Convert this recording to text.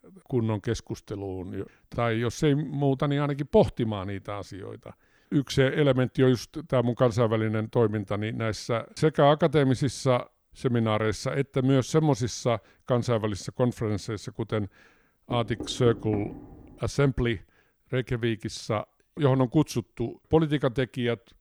kunnon keskusteluun, tai jos ei muuta, niin ainakin pohtimaan niitä asioita. Yksi se elementti on just tämä mun kansainvälinen toiminta, näissä sekä akateemisissa että myös semmoisissa kansainvälisissä konferensseissa, kuten Arctic Circle Assembly Reykjavikissa, johon on kutsuttu politiikatekijät,